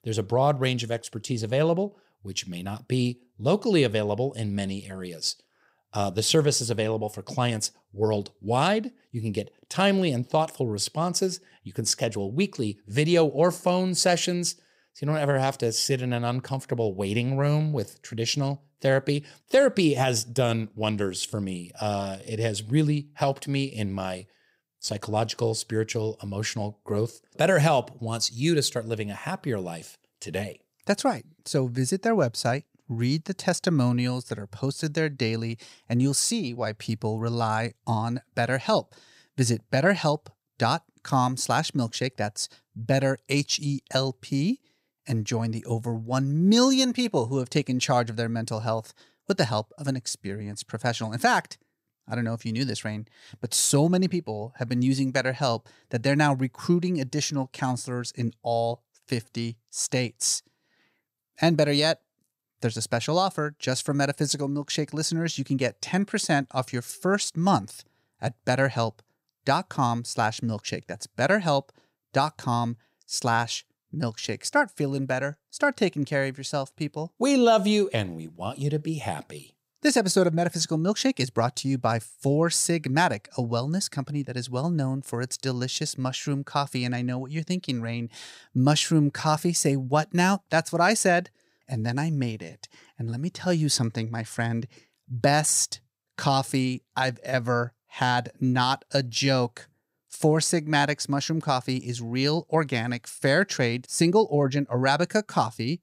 There's a broad range of expertise available, which may not be locally available in many areas. Uh, the service is available for clients worldwide. You can get timely and thoughtful responses. You can schedule weekly video or phone sessions. So you don't ever have to sit in an uncomfortable waiting room with traditional therapy. Therapy has done wonders for me, uh, it has really helped me in my psychological, spiritual, emotional growth. BetterHelp wants you to start living a happier life today. That's right. So visit their website, read the testimonials that are posted there daily, and you'll see why people rely on BetterHelp. Visit betterhelp.com/milkshake. That's better h e l p and join the over 1 million people who have taken charge of their mental health with the help of an experienced professional. In fact, I don't know if you knew this, Rain, but so many people have been using BetterHelp that they're now recruiting additional counselors in all 50 states. And better yet, there's a special offer just for metaphysical milkshake listeners. You can get 10% off your first month at betterhelp.com slash milkshake. That's betterhelp.com slash milkshake. Start feeling better. Start taking care of yourself, people. We love you and we want you to be happy. This episode of Metaphysical Milkshake is brought to you by Four Sigmatic, a wellness company that is well known for its delicious mushroom coffee. And I know what you're thinking, Rain. Mushroom coffee? Say what now? That's what I said. And then I made it. And let me tell you something, my friend best coffee I've ever had. Not a joke. Four Sigmatic's mushroom coffee is real organic, fair trade, single origin Arabica coffee